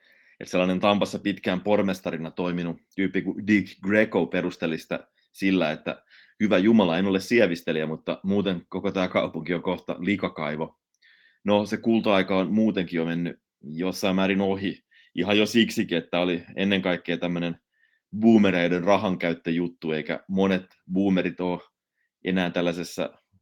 Eli sellainen Tampassa pitkään pormestarina toiminut tyyppi kuin Dick Greco perustelista sillä, että hyvä jumala, en ole sievistelijä, mutta muuten koko tämä kaupunki on kohta likakaivo. No, se kulta-aika on muutenkin jo mennyt jossain määrin ohi. Ihan jo siksikin, että oli ennen kaikkea tämmöinen boomereiden rahan eikä monet boomerit ole enää tällaisessa